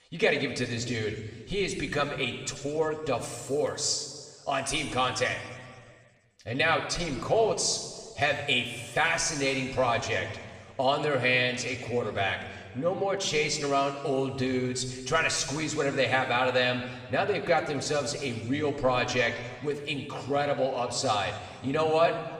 You got to give it to this dude. He has become a tour de force on team content. And now, Team Colts have a fascinating project. On their hands, a quarterback. No more chasing around old dudes, trying to squeeze whatever they have out of them. Now they've got themselves a real project with incredible upside. You know what?